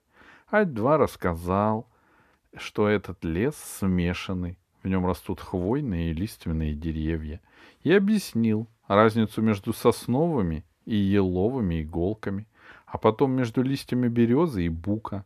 Ать-2 рассказал, что этот лес смешанный, в нем растут хвойные и лиственные деревья, и объяснил. Разницу между сосновыми и еловыми иголками, а потом между листьями березы и бука